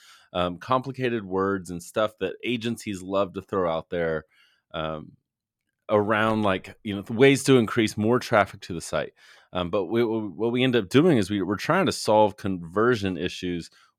Um, complicated words and stuff that agencies love to throw out there um, around, like, you know, ways to increase more traffic to the site. Um, but we, we, what we end up doing is we, we're trying to solve conversion issues